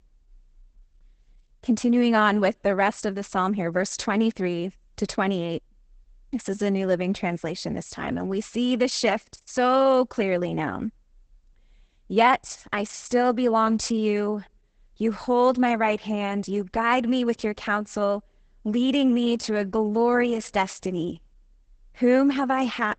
Continuing on with the rest of the psalm here, verse 23 to 28. This is a new living translation this time, and we see the shift so clearly now. Yet I still belong to you you hold my right hand you guide me with your counsel leading me to a glorious destiny whom have I